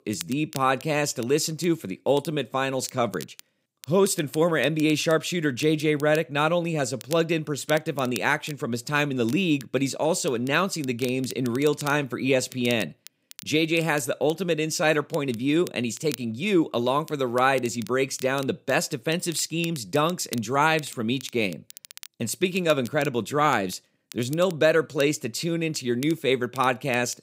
is the podcast to listen to for the Ultimate Finals coverage. Host and former NBA sharpshooter JJ Reddick not only has a plugged-in perspective on the action from his time in the league, but he's also announcing the games in real time for ESPN. JJ has the ultimate insider point of view, and he's taking you along for the ride as he breaks down the best defensive schemes, dunks, and drives from each game. And speaking of incredible drives, there's no better place to tune into your new favorite podcast,